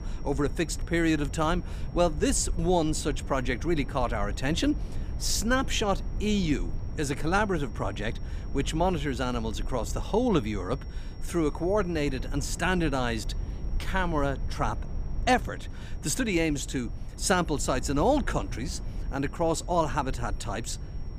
over a fixed period of time. Well, this one such project really caught our attention. Snapshot EU is a collaborative project which monitors animals across the whole of Europe through a coordinated and standardized camera trap. Effort. The study aims to sample sites in all countries and across all habitat types.